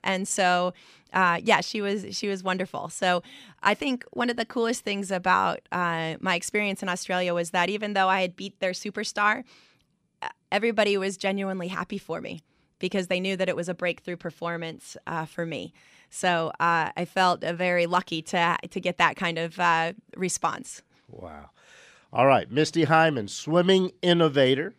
and so uh, yeah, she was she was wonderful. So I think one of the coolest things about uh, my experience in Australia was that even though I had beat their superstar. Everybody was genuinely happy for me because they knew that it was a breakthrough performance uh, for me. So uh, I felt uh, very lucky to to get that kind of uh, response. Wow! All right, Misty Hyman, swimming innovator,